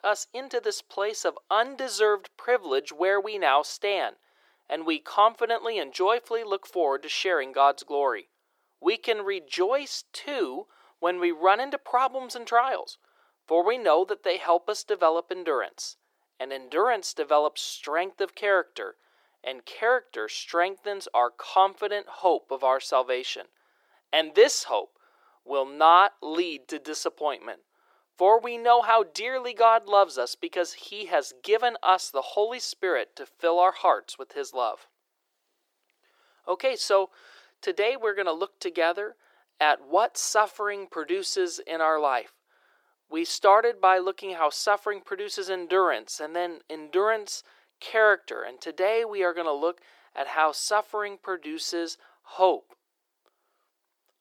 us into this place of undeserved privilege where we now stand, and we confidently and joyfully look forward to sharing God's glory. We can rejoice too when we run into problems and trials, for we know that they help us develop endurance. And endurance develops strength of character, and character strengthens our confident hope of our salvation. And this hope will not lead to disappointment, for we know how dearly God loves us because He has given us the Holy Spirit to fill our hearts with His love. Okay, so. Today we're going to look together at what suffering produces in our life. We started by looking how suffering produces endurance and then endurance character and today we are going to look at how suffering produces hope.